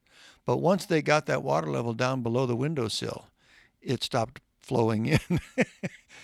But once they got that water level down below the windowsill, it stopped flowing in.